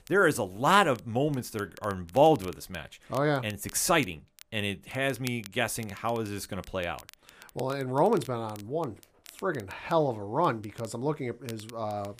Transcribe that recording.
There is a lot of moments that are involved with this match. Oh yeah, and it's exciting, and it has me guessing how is this going to play out. Well, and Roman's been on one friggin' hell of a run because I'm looking at his uh,